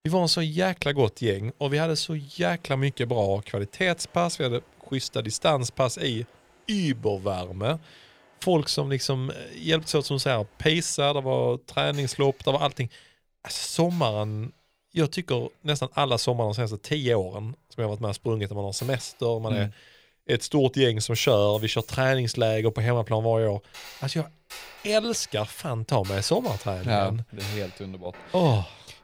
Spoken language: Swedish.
Vi var en så jäkla gott gäng och vi hade så jäkla mycket bra kvalitetspass, vi hade schyssta distanspass i ybervärme Folk som, liksom hjälpte som så att som PISA, det var träningslopp, det var allting. Alltså sommaren, jag tycker nästan alla sommaren de senaste tio åren som jag har varit med och sprungit, det man har semester, man mm. är ett stort gäng som kör, vi kör träningsläger på hemmaplan varje år. Alltså jag älskar fan ta mig sommarträningen. Ja, det är helt underbart. Oh.